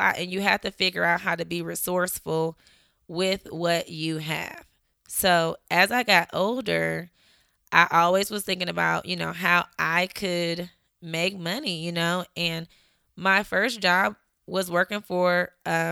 and you have to figure out how to be resourceful with what you have. So, as I got older, I always was thinking about, you know, how I could make money, you know, and my first job was working for